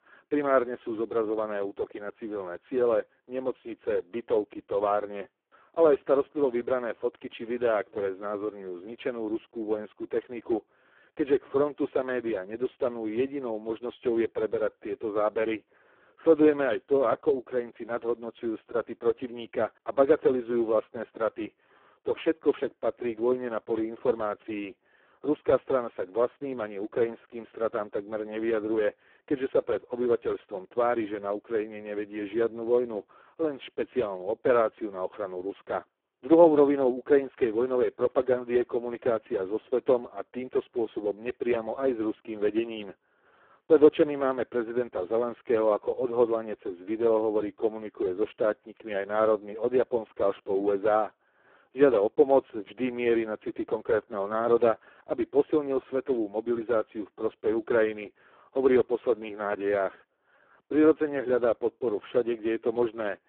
Primárne sú zobrazované útoky na civilné ciele, nemocnice, bytovky, továrne, ale aj starostlivo vybrané fotky či videá, ktoré znázorňujú zničenú ruskú vojenskú techniku. Keďže k frontu sa médiá nedostanú jedinou možnosťou je preberať tieto zábery. Sledujeme aj to, ako Ukrajinci nadhodnocujú straty protivníka a bagatelizujú vlastné straty. To všetko však patrí k vojne na poli informácií. Ruská strana sa k vlastným ani ukrajinským stratám takmer nevyjadruje, keďže sa pred obyvateľstvom tvári, že na Ukrajine nevedie žiadnu vojnu, len špeciálnu operáciu na ochranu Ruska. Druhou rovinou ukrajinskej vojnovej propagandy je komunikácia so svetom a týmto spôsobom nepriamo aj s ruským vedením. Pred očami máme prezidenta Zelenského, ako odhodlanie cez video hovorí, komunikuje so štátnikmi aj národmi od Japonska až po USA. Žiada o pomoc, vždy miery na city konkrétneho národa, aby posilnil svetovú mobilizáciu v prospech Ukrajiny, hovorí o posledných nádejach. Prirodzene hľadá podporu všade, kde je to možné,